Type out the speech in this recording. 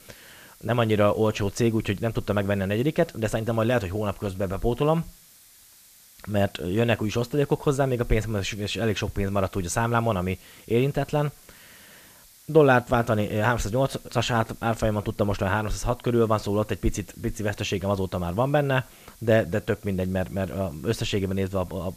Nem annyira olcsó cég, úgyhogy nem tudtam megvenni a negyediket, de szerintem majd lehet, hogy hónap közben bepótolom mert jönnek új osztalékok hozzá, még a pénz, és elég sok pénz maradt úgy a számlámon, ami érintetlen. Dollárt váltani 308-as át, árfolyamon tudtam, most már 306 körül van, szóval ott egy picit, pici veszteségem azóta már van benne, de, de tök mindegy, mert, mert, mert összességében nézve a, a,